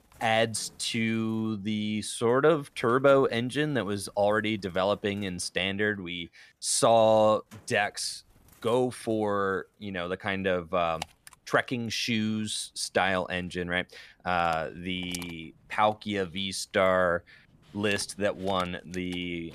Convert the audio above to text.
adds to the sort of turbo engine that was already developing in standard. We saw decks go for, you know, the kind of. Um, Trekking shoes style engine, right? Uh, the Palkia V Star list that won the